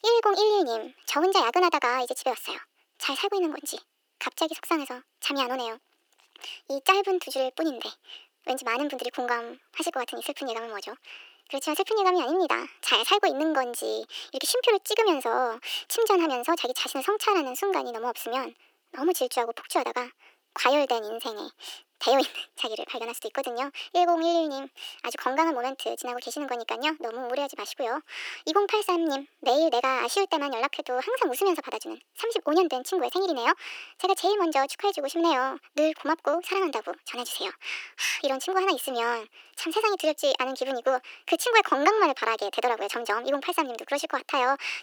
1011님, 저 혼자 야근하다가 이제 집에 왔어요. 잘 살고 있는 건지, 갑자기 속상해서 잠이 안 오네요. 이 짧은 두 줄일 뿐인데, 왠지 많은 분들이 공감하실 것 같은 이 슬픈 예감은 뭐죠? 그렇지만 슬픈 예감이 아닙니다. 잘 살고 있는 건지, 이렇게 쉼표를 찍으면서 침전하면서 자기 자신을 성찰하는 순간이 너무 없으면 너무 질주하고 폭주하다가 과열된 인생에 되어 있는. 자기를 발견할 수도 있거든요. 1011님, 아주 건강한 모멘트 지나고 계시는 거니까요. 너무 오래 하지 마시고요. 2083님, 매일 내가 아쉬울 때만 연락해도 항상 웃으면서 받아주는 35년 된 친구의 생일이네요. 제가 제일 먼저 축하해 주고 싶네요. 늘 고맙고 사랑한다고 전해 주세요. 하, 이런 친구 하나 있으면 참 세상이 두렵지 않은 기분이고, 그 친구의 건강만을 바라게 되더라고요. 점점. 2083님도 그러실 것 같아요.